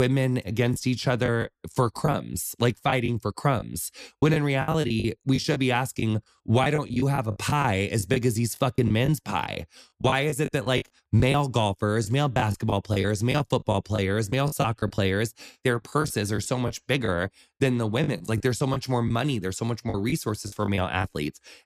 against each other for crumbs, like fighting for crumbs. When in reality, we should be asking, why don't you have a pie as big as these fucking men's pie? Why is it that, like, male golfers, male basketball players, male football players, male soccer players, their purses are so much bigger than the women's? Like, there's so much more money, there's so much more resources for male athletes.